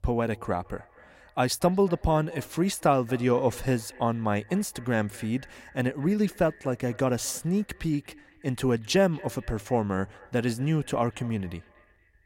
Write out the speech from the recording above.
poetic rapper i stumbled upon a freestyle video of his on my instagram feed and it really felt like i got a sneak peek into a gem of a performer that is new to our community